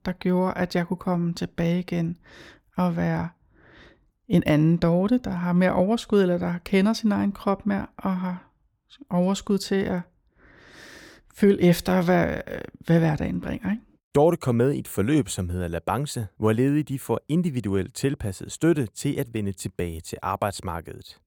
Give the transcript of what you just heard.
der gjorde, at jeg kunne komme tilbage igen, og være en anden dorte, der har mere overskud, eller der kender sin egen krop mere, og har overskud til at følge efter, hvad, hvad hverdagen bringer, ikke? Dorte kom med i et forløb, som hedder La hvor ledige de får individuelt tilpasset støtte til at vende tilbage til arbejdsmarkedet.